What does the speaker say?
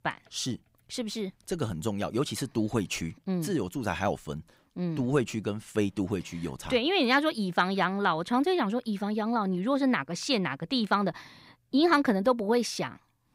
半。是，是不是？这个很重要，尤其是都会区。嗯，自有住宅还有分，嗯，都会区跟非都会区有差。对，因为人家说以房养老，我常常就想说，以房养老，你如果是哪个县、哪个地方的银行，可能都不会想